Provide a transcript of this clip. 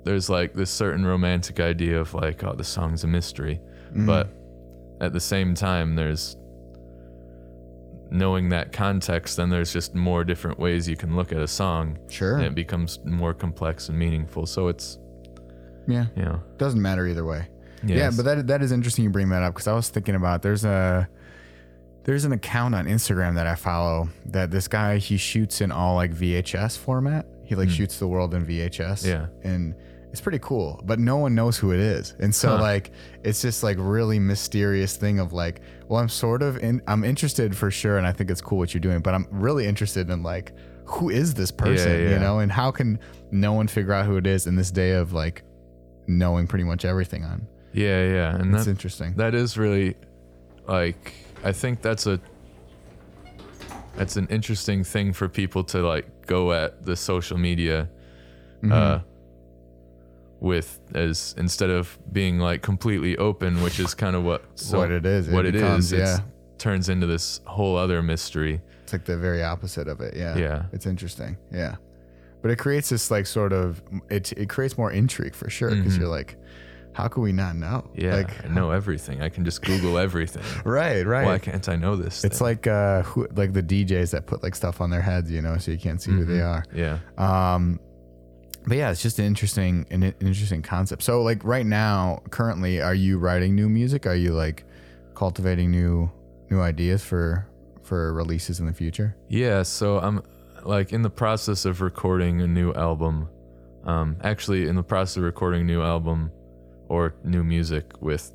there's like this certain romantic idea of like, oh, the song's a mystery. Mm-hmm. But at the same time, there's knowing that context, then there's just more different ways you can look at a song. Sure. And it becomes more complex and meaningful. So it's Yeah. Yeah. You know, Doesn't matter either way. Yes. Yeah, but that that is interesting you bring that up because I was thinking about there's a there's an account on Instagram that I follow that this guy he shoots in all like VHS format. He like mm. shoots the world in VHS. Yeah. And it's pretty cool, but no one knows who it is, and so huh. like it's just like really mysterious thing of like well, I'm sort of in I'm interested for sure, and I think it's cool what you're doing, but I'm really interested in like who is this person, yeah, yeah. you know, and how can no one figure out who it is in this day of like knowing pretty much everything on yeah, yeah, and that's interesting that is really like I think that's a that's an interesting thing for people to like go at the social media mm-hmm. uh. With as instead of being like completely open, which is kind of what so what it is, what it, it becomes, is, yeah, turns into this whole other mystery. It's like the very opposite of it, yeah. Yeah, it's interesting, yeah. But it creates this like sort of it. it creates more intrigue for sure because mm-hmm. you're like, how can we not know? Yeah, like, I know everything. I can just Google everything. right, right. Why can't I know this? Thing? It's like uh, who, like the DJs that put like stuff on their heads, you know, so you can't see mm-hmm. who they are. Yeah. Um. But yeah, it's just an interesting, an interesting concept. So, like right now, currently, are you writing new music? Are you like cultivating new, new ideas for, for releases in the future? Yeah. So I'm like in the process of recording a new album. Um, actually, in the process of recording a new album or new music with